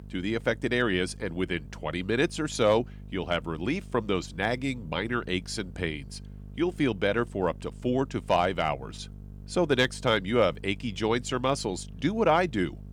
To the affected areas, and within 20 minutes or so, you'll have relief from those nagging, minor aches and pains. You'll feel better for up to four to five hours. So, the next time you have achy joints or muscles, do what I do